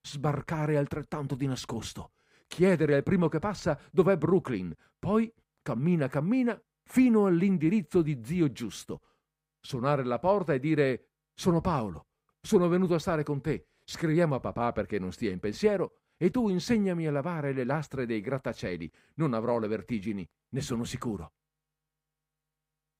sbarcare altrettanto di nascosto chiedere al primo che passa dov'è brooklyn poi cammina cammina fino all'indirizzo di zio giusto suonare la porta e dire sono paolo sono venuto a stare con te. Scriviamo a papà perché non stia in pensiero. E tu insegnami a lavare le lastre dei grattacieli. Non avrò le vertigini, ne sono sicuro.